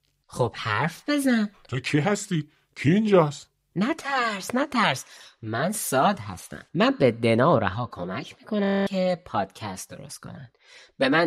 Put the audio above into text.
خب حرف بزن تو کی هستی کی اینجاست نه ترس نه ترس من ساد هستم من به دنا و رها کمک میکنم که پادکست درست کنند به